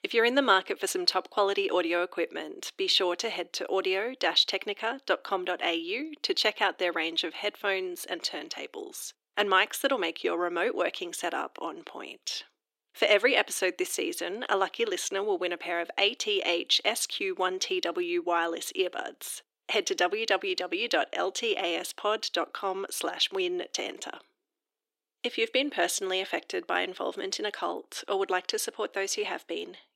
If you're in the market for some top quality audio equipment, be sure to head to audio technica.com.au to check out their range of headphones and turntables, and mics that'll make your remote working setup on point. For every episode this season, a lucky listener will win a pair of ATH SQ1TW wireless earbuds head to www.ltaspod.com/win to enter if you've been personally affected by involvement in a cult or would like to support those who have been